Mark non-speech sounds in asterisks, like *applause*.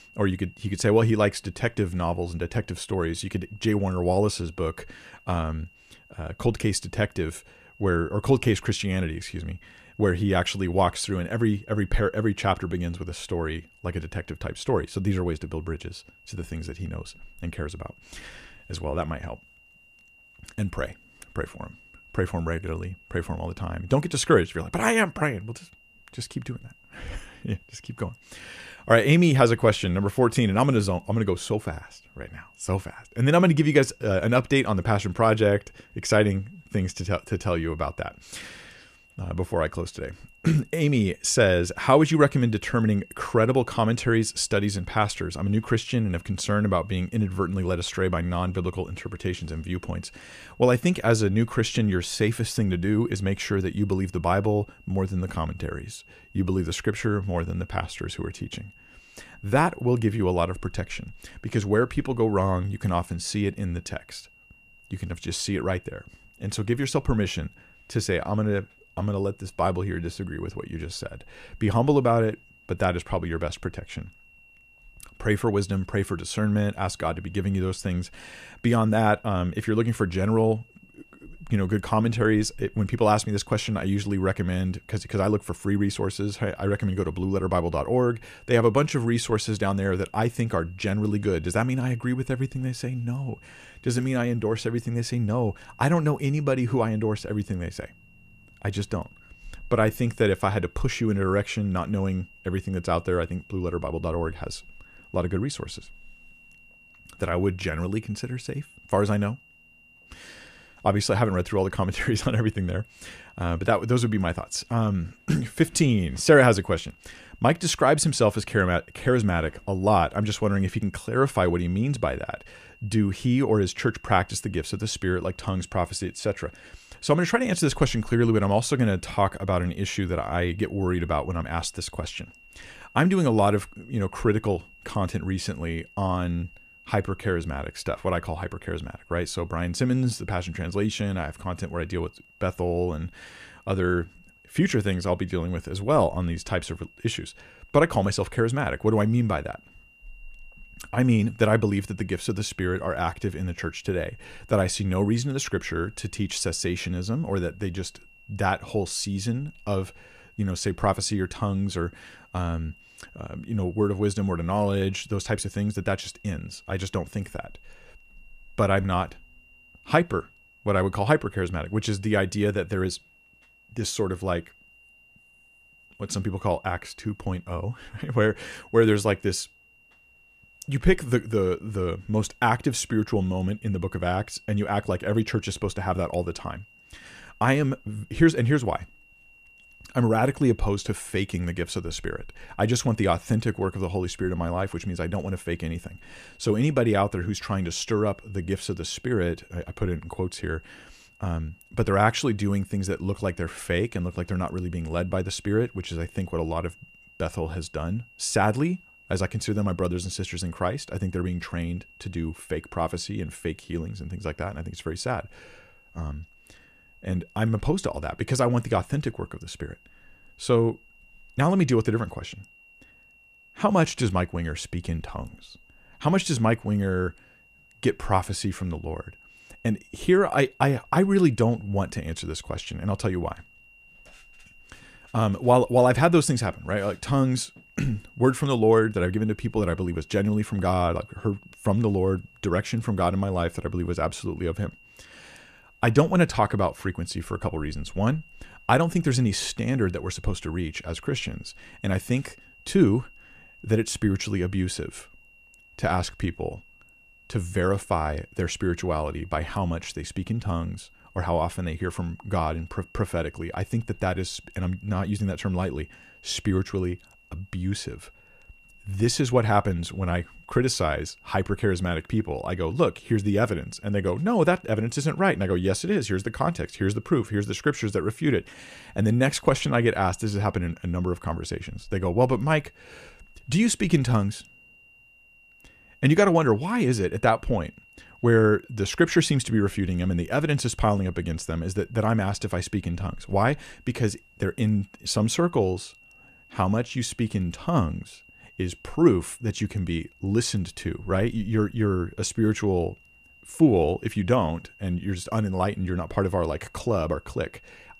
Or you could he could say well he likes detective novels and detective stories you could J. Warner Wallace's book um, uh, Cold Case Detective where or Cold Case Christianity excuse me where he actually walks through and every every pair every chapter begins with a story like a detective type story so these are ways to build bridges to the things that he knows and cares about as well that might help and pray pray for him pray for him regularly pray for him all the time don't get discouraged if you're like but I am praying we'll just just keep doing that. *laughs* Yeah, just keep going all right amy has a question number 14 and i'm gonna zone i'm gonna go so fast right now so fast and then i'm gonna give you guys uh, an update on the passion project exciting things to, t- to tell you about that uh, before I close today, *clears throat* Amy says, how would you recommend determining credible commentaries, studies, and pastors? I'm a new Christian and have concern about being inadvertently led astray by non-biblical interpretations and viewpoints. Well, I think as a new Christian, your safest thing to do is make sure that you believe the Bible more than the commentaries. You believe the scripture more than the pastors who are teaching. That will give you a lot of protection because where people go wrong, you can often see it in the text. You can just see it right there. And so give yourself permission to say, I'm going to... I'm going to let this Bible here disagree with what you just said. Be humble about it, but that is probably your best protection. Pray for wisdom, pray for discernment. Ask God to be giving you those things. Beyond that, um, if you're looking for general, you know, good commentaries, it, when people ask me this question, I usually recommend because I look for free resources. I, I recommend you go to BlueLetterBible.org. They have a bunch of resources down there that I think are generally good. Does that mean I agree with everything they say? No. Does it mean I endorse everything they say? No. I don't know anybody who I endorse everything they say i just don't but i think that if i had to push you in a direction not knowing everything that's out there i think blueletterbible.org has a lot of good resources that i would generally consider safe as far as i know obviously i haven't read through all the commentaries on everything there uh, but that w- those would be my thoughts um, *clears throat* 15 sarah has a question mike describes himself as charismatic, charismatic a lot i'm just wondering if he can clarify what he means by that do he or his church practice the gifts of the spirit like tongues prophecy etc so I'm going to try to answer this question clearly but I'm also going to talk about an issue that I get worried about when I'm asked this question. I'm doing a lot of, you know, critical content recently on hypercharismatic stuff, what I call hypercharismatic, right? So Brian Simmons, the passion translation, I have content where I deal with Bethel and other future things I'll be dealing with as well on these types of issues. But I call myself charismatic. What do I mean by that? I mean, that I believe that the gifts of the Spirit are active in the church today. That I see no reason in the scripture to teach cessationism or that they just, that whole season of, you know, say prophecy or tongues or, um, um, you know, word of wisdom, word of knowledge, those types of things, that that just ends. I just don't think that. But I'm not hyper, what I would call hyper charismatic, which is the idea that there is this sort of like, what some people call Acts 2.0, right, where where there's like this. You pick the, the the most active spiritual moment in the Book of Acts, and you act like every church is supposed to have that all the time. I am here's and here's why. I'm radically opposed to faking the gifts of the Spirit. I just want the authentic work of the Holy Spirit in my life, which means I don't want to fake anything. So anybody out there who's trying to stir up the gifts of the Spirit, I, I put it in quotes here, um, but they're actually doing things that look like they're fake and look like they're not really being led by the Spirit, which is I think what a lot of Bethel has done, sadly as i consider them my brothers and sisters in christ i think they're being trained to do fake prophecy and fake healings and things like that and i think it's very sad um, and i'm opposed to all that because i want the authentic work of the spirit so now let me deal with a different question how much does mike winger speak in tongues how much does mike winger get prophecy from the lord and here i i, I really don't want to answer this question and i'll tell you why um, while, while I've had those things happen, right? Like tongues, *clears throat* word from the Lord that I've given to people that I believe was genuinely from God, like heard from the Lord, direction from God in my life that I believe was absolutely of Him. I don't want to talk about frequency for a couple of reasons. One, I don't think there's any standard that we're supposed to reach as Christians. And I think, two, that it's spiritually abusive to ask people to verify their spirituality by how much they speak in tongues. Or how often they hear from God and pr- prophetically. I think that that is, and I'm not using that term lightly, spiritually abusive. This is what happens when I criticize hyper charismatic people. I go, look, here's the evidence. And they go, no, that evidence isn't right. And I go, yes, it is. Here's the context. Here's the proof. Here's the scriptures that refute it. And the next question I get asked, this has happened in a number of conversations, they go, well, but Mike, do you speak in tongues? And you got to wonder, why is it at that point? Where the scripture seems to be refuting them and the evidence is piling up against them is that, that I'm asked if I speak in tongues. Why? Because they're in some circles, how much you speak in tongues is proof that you can be listened to, right? You're, you're a spiritual fool if you don't, and you're just unenlightened, you're not part of our like club or clique.